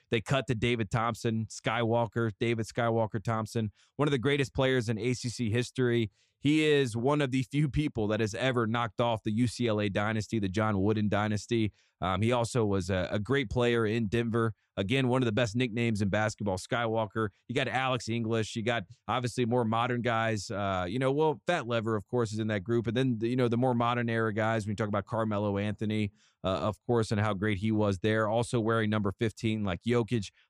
they cut to David Thompson, Skywalker, David Skywalker Thompson, one of the greatest players in ACC history. He is one of the few people that has ever knocked off the UCLA dynasty, the John Wooden dynasty. Um, he also was a, a great player in Denver. Again, one of the best nicknames in basketball Skywalker. You got Alex English. You got obviously more modern guys. Uh, you know, well, Fat Lever, of course, is in that group. And then, you know, the more modern era guys. We talk about Carmelo Anthony, uh, of course, and how great he was there. Also wearing number 15, like Jokic.